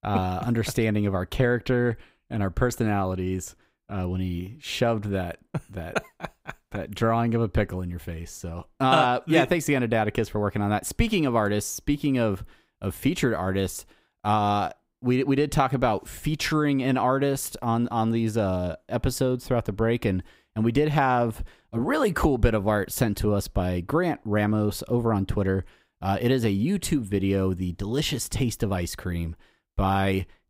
understanding of our character and our personalities uh when he shoved that that that drawing of a pickle in your face so uh, uh yeah th- thanks again to daticus for working on that speaking of artists speaking of of featured artists uh we, we did talk about featuring an artist on, on these uh, episodes throughout the break, and and we did have a really cool bit of art sent to us by Grant Ramos over on Twitter. Uh, it is a YouTube video, The Delicious Taste of Ice Cream by